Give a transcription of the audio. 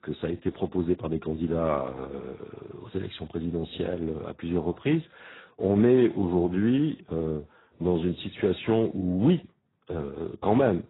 ça a été proposé par des candidats euh, aux élections présidentielles à plusieurs reprises. On est aujourd'hui euh, dans une situation où, oui, euh, quand même, euh,